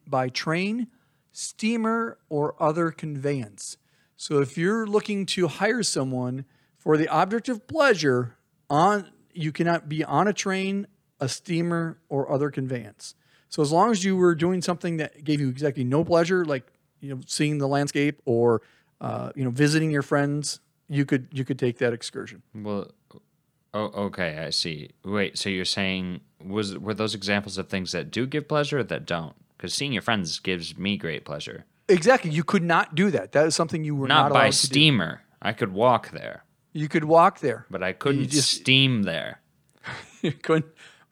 by train steamer or other conveyance so if you're looking to hire someone for the object of pleasure on you cannot be on a train a steamer or other conveyance so as long as you were doing something that gave you exactly no pleasure like you know seeing the landscape or uh, you know visiting your friends you could you could take that excursion well. But- Oh okay, I see. Wait, so you're saying was were those examples of things that do give pleasure or that don't? Because seeing your friends gives me great pleasure. Exactly. You could not do that. That is something you were. Not, not by allowed steamer. To do. I could walk there. You could walk there. But I couldn't just, steam there. You